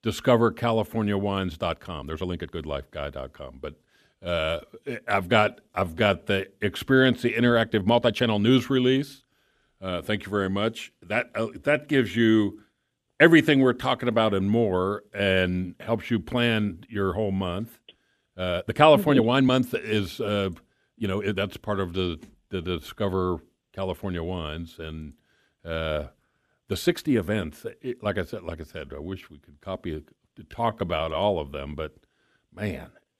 discovercaliforniawines.com. There's a link at goodlifeguide.com. But uh, I've got I've got the experience, the interactive multi-channel news release. Uh, thank you very much. That uh, that gives you. Everything we're talking about and more, and helps you plan your whole month. Uh, the California mm-hmm. Wine Month is, uh, you know, it, that's part of the, the Discover California Wines and uh, the sixty events. It, like I said, like I said, I wish we could copy it to talk about all of them, but man,